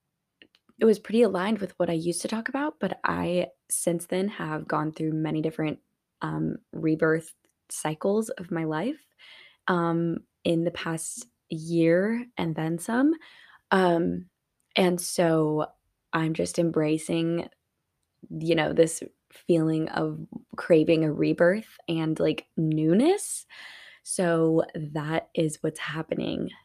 it was pretty aligned with what i used to talk about but i since then have gone through many different um rebirth cycles of my life um in the past year and then some um and so i'm just embracing you know this feeling of craving a rebirth and like newness so that is what's happening